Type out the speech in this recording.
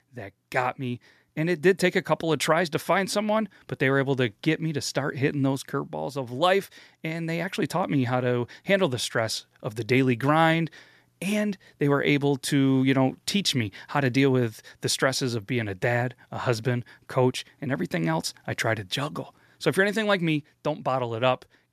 that got me, and it did take a couple of tries to find someone, but they were able to get me to start hitting those curveballs of life, and they actually taught me how to handle the stress of the daily grind, and they were able to, you know, teach me how to deal with the stresses of being a dad, a husband, coach, and everything else I try to juggle. So if you're anything like me, don't bottle it up.